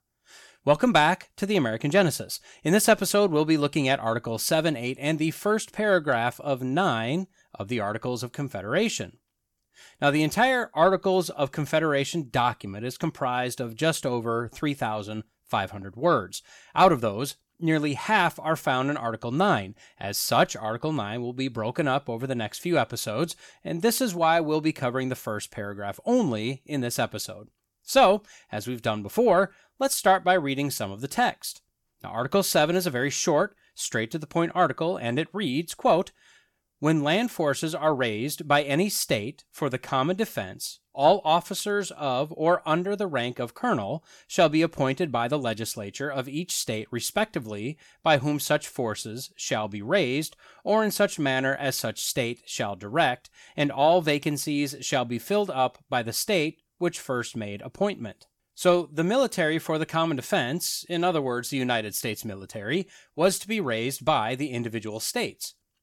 welcome back to the american genesis in this episode we'll be looking at article 7 8 and the first paragraph of 9 of the articles of confederation now the entire articles of confederation document is comprised of just over 3500 words out of those nearly half are found in article 9 as such article 9 will be broken up over the next few episodes and this is why we'll be covering the first paragraph only in this episode so as we've done before let's start by reading some of the text now article 7 is a very short straight to the point article and it reads quote. When land forces are raised by any state for the common defense, all officers of or under the rank of colonel shall be appointed by the legislature of each state respectively, by whom such forces shall be raised, or in such manner as such state shall direct, and all vacancies shall be filled up by the state which first made appointment. So the military for the common defense, in other words, the United States military, was to be raised by the individual states.